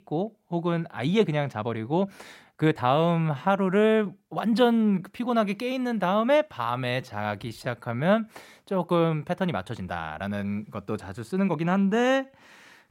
혹은 아예 그냥 자버리고, 그 다음 하루를 완전 피곤하게 깨있는 다음에 밤에 자기 시작하면 조금 패턴이 맞춰진다라는 것도 자주 쓰는 거긴 한데,